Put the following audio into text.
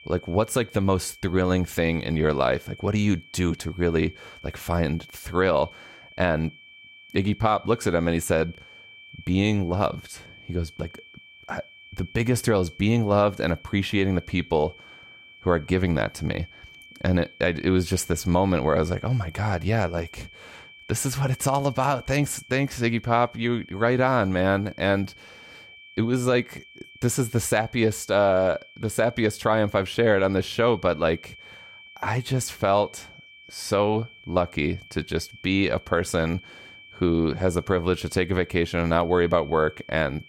like what's like the most thrilling thing in your life like what do you do to really like find thrill and Iggy Pop looks at him and he said being loved he goes like the biggest thrill is being loved and appreciating the people who are giving that to me and it, it was just this moment where i was like oh my god yeah like this is what it's all about thanks thanks ziggy pop you right on man and it was like this is the sappiest uh the sappiest triumph i've shared on this show but like i just felt so lucky to just be a person who has the privilege to take a vacation and not worry about work and